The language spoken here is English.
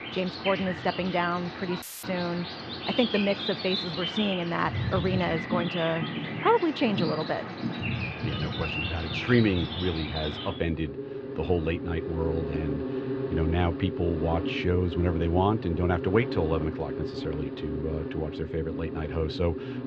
james corden is stepping down pretty soon i think the mix of faces we're seeing in that arena is going to probably change a little bit yeah no question about it streaming really has upended the whole late night world and you know now people watch shows whenever they want and don't have to wait till eleven o'clock necessarily to uh, to watch their favorite late night host. So